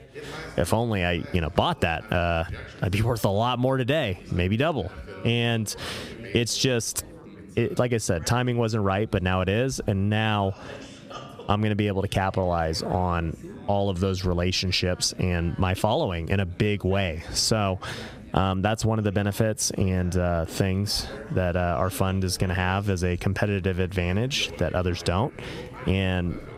if only i you know bought that uh, i'd be worth a lot more today maybe double and it's just it, like i said timing wasn't right but now it is and now i'm going to be able to capitalize on all of those relationships and my following in a big way so um, that's one of the benefits and uh, things that uh, our fund is going to have as a competitive advantage that others don't. And